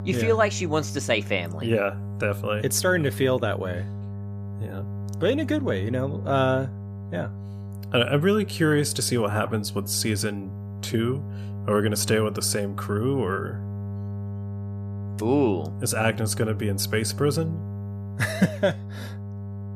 you yeah. feel like she wants to say family yeah definitely it's starting to feel that way yeah but in a good way you know uh, yeah I- i'm really curious to see what happens with season two are we going to stay with the same crew or Ooh. is agnes going to be in space prison